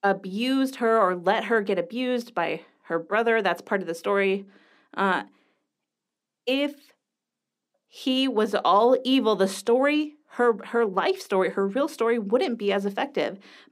abused her or let her get abused by her brother, that's part of the story, uh, if he was all evil, the story. Her, her life story her real story wouldn't be as effective,